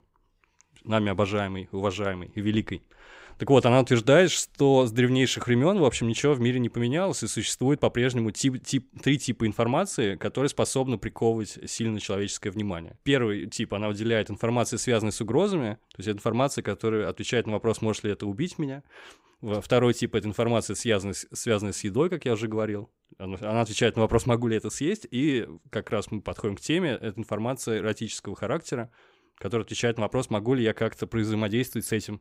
нами обожаемый, уважаемый и великой. Так вот, она утверждает, что с древнейших времен, в общем, ничего в мире не поменялось, и существует по-прежнему тип, тип, три типа информации, которые способны приковывать сильно человеческое внимание. Первый тип, она выделяет информацию, связанную с угрозами, то есть информация, которая отвечает на вопрос, может ли это убить меня. Второй тип это информация, связанная, связанная с едой, как я уже говорил. Она отвечает на вопрос, могу ли это съесть. И как раз мы подходим к теме. Это информация эротического характера, которая отвечает на вопрос, могу ли я как-то взаимодействовать с этим